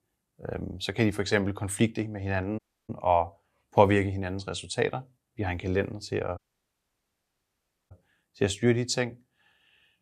Øhm, så kan de for eksempel konflikte med hinanden og påvirke hinandens resultater. Vi har en kalender til at, til at styre de ting.